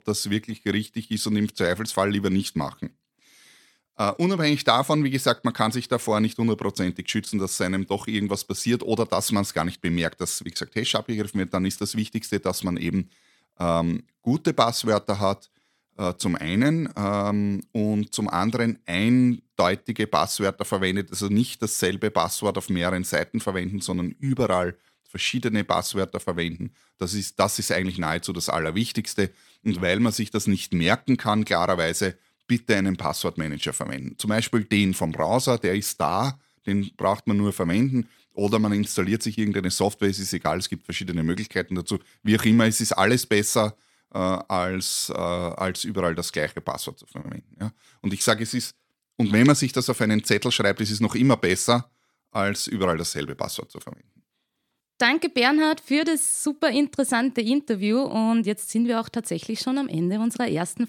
das wirklich richtig ist und im Zweifelsfall lieber nicht machen. Äh, unabhängig davon, wie gesagt, man kann sich davor nicht hundertprozentig schützen, dass einem doch irgendwas passiert oder dass man es gar nicht bemerkt, dass, wie gesagt, Hash abgegriffen wird, dann ist das Wichtigste, dass man eben... Ähm, gute Passwörter hat, äh, zum einen ähm, und zum anderen eindeutige Passwörter verwendet, also nicht dasselbe Passwort auf mehreren Seiten verwenden, sondern überall verschiedene Passwörter verwenden. Das ist, das ist eigentlich nahezu das Allerwichtigste. Und weil man sich das nicht merken kann, klarerweise, bitte einen Passwortmanager verwenden. Zum Beispiel den vom Browser, der ist da, den braucht man nur verwenden. Oder man installiert sich irgendeine Software, es ist egal, es gibt verschiedene Möglichkeiten dazu. Wie auch immer, es ist alles besser, äh, als, äh, als überall das gleiche Passwort zu verwenden. Ja? Und ich sage, es ist, und wenn man sich das auf einen Zettel schreibt, es ist es noch immer besser, als überall dasselbe Passwort zu verwenden. Danke, Bernhard, für das super interessante Interview. Und jetzt sind wir auch tatsächlich schon am Ende unserer ersten